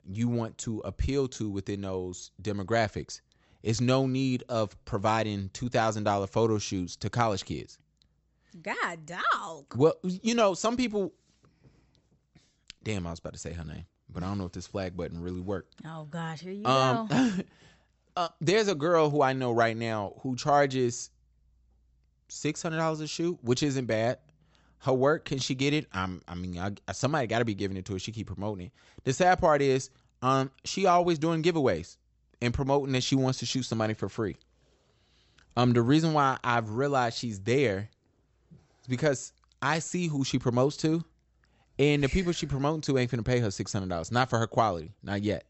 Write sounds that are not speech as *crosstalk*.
you want to appeal to within those demographics. It's no need of providing two thousand dollar photo shoots to college kids. God dog. Well, you know some people. Damn, I was about to say her name. But I don't know if this flag button really worked. Oh, gosh. Here you um, go. *laughs* uh, there's a girl who I know right now who charges $600 a shoot, which isn't bad. Her work, can she get it? I'm, I mean, I, somebody got to be giving it to her. She keep promoting it. The sad part is um, she always doing giveaways and promoting that she wants to shoot somebody for free. Um, the reason why I've realized she's there is because I see who she promotes to. And the people she promoting to ain't finna pay her six hundred dollars, not for her quality, not yet.